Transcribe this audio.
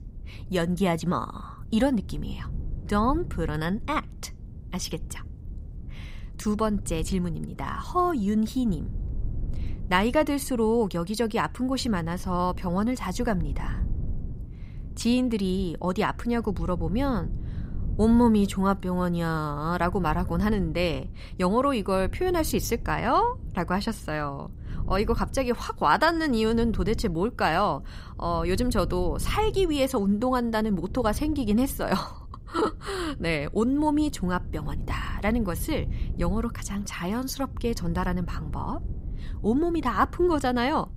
연기하지 마. 이런 느낌이에요. Don't put on an act. 아시겠죠? 두 번째 질문입니다. 허윤희님. 나이가 들수록 여기저기 아픈 곳이 많아서 병원을 자주 갑니다. 지인들이 어디 아프냐고 물어보면, 온몸이 종합병원이야. 라고 말하곤 하는데, 영어로 이걸 표현할 수 있을까요? 라고 하셨어요. 어, 이거 갑자기 확 와닿는 이유는 도대체 뭘까요? 어, 요즘 저도 살기 위해서 운동한다는 모토가 생기긴 했어요. 네, 온몸이 종합병원이다. 라는 것을 영어로 가장 자연스럽게 전달하는 방법. 온 몸이 다 아픈 거잖아요.